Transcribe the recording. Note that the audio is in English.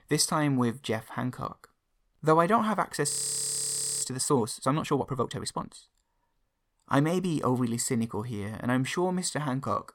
this time with Jeff Hancock. Though I don't have access to the source, so I'm not sure what provoked her response. I may be overly cynical here, and I'm sure Mr. Hancock,